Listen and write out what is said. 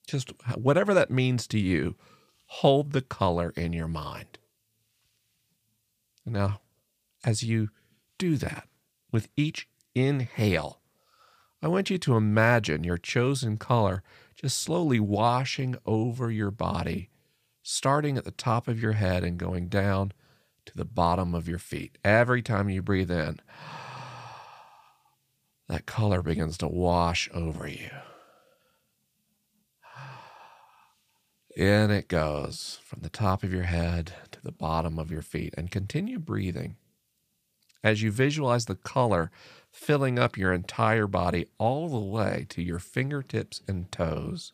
Just whatever that means to you. Hold the color in your mind. Now, as you do that with each inhale, I want you to imagine your chosen color just slowly washing over your body, starting at the top of your head and going down to the bottom of your feet. Every time you breathe in, that color begins to wash over you. In it goes from the top of your head to the bottom of your feet and continue breathing as you visualize the color filling up your entire body all the way to your fingertips and toes.